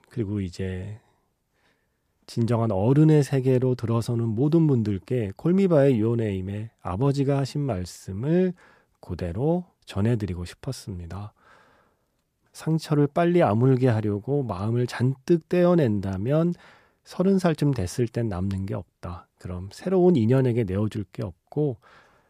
그리고 이제 진정한 어른의 세계로 들어서는 모든 분들께 콜미바의 요네임의 아버지가 하신 말씀을 그대로 전해드리고 싶었습니다. 상처를 빨리 아물게 하려고 마음을 잔뜩 떼어낸다면 서른 살쯤 됐을 땐 남는 게 없다. 그럼 새로운 인연에게 내어줄 게 없고